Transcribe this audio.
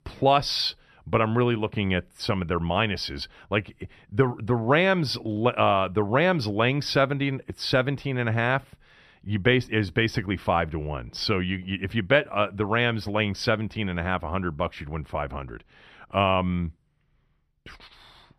plus, but I'm really looking at some of their minuses. Like the, the Rams, uh, the Rams laying 17, 17 and a half. You base is basically five to one. So, you, you if you bet uh, the Rams laying 17 and a half, 100 bucks, you'd win 500. Um,